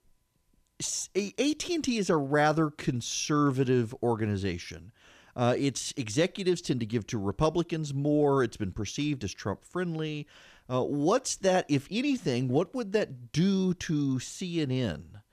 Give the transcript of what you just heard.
AT and is a rather conservative organization. Uh, its executives tend to give to Republicans more. It's been perceived as Trump friendly. Uh, what's that, if anything? What would that do to CNN?